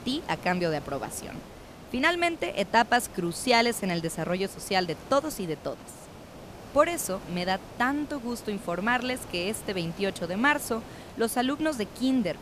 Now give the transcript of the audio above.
ti a cambio de aprobación. Finalmente, etapas cruciales en el desarrollo social de todos y de todas. Por eso me da tanto gusto informarles que este 28 de marzo los alumnos de kinder,